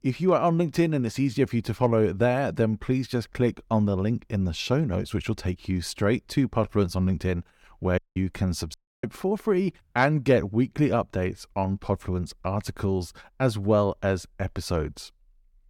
if you are on LinkedIn and it's easier for you to follow there, then please just click on the link in the show notes, which will take you straight to Podfluence on LinkedIn, where you can subscribe for free and get weekly updates on Podfluence articles as well as episodes.